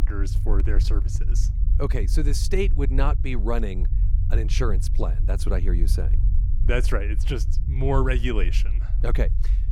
for their services. Okay. So the state would not be running an insurance plan. That's what I hear you saying. That's right. It's just more regulation. Okay.